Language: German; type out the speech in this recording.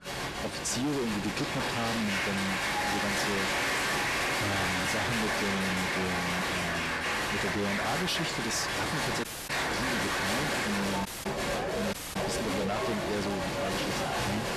Offiziere irgendwie gekidnappt haben und dann diese ganze ähm, Sache mit dem, mit, dem ähm, mit der DNA-Geschichte, das hat mir tatsächlich auch irgendwie gefallen, auch wenn man, wenn man ein bisschen darüber nachdenkt, eher so die Frage stellt: so, Hä?